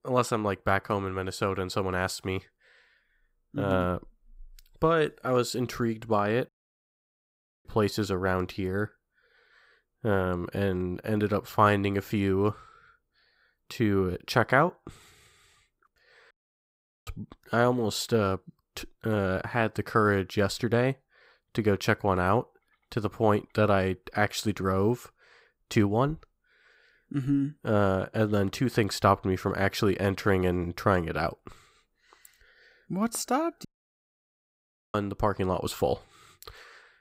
unless I'm like back home in Minnesota, and someone asks me. Uh, mm-hmm. But I was intrigued by it, places around here, um, and ended up finding a few to check out. almost, I almost uh, t- uh, had the courage yesterday to go check one out, to the point that I actually drove to one. Mm-hmm. Uh, and then two things stopped me from actually entering and trying it out. what stopped one, the parking lot was full.